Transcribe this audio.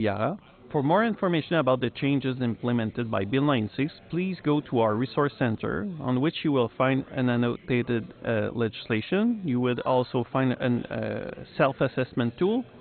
Yara for more information about the changes implemented by bill 96, please go to our resource center, on which you will find an annotated uh, legislation. you would also find a uh, self-assessment tool,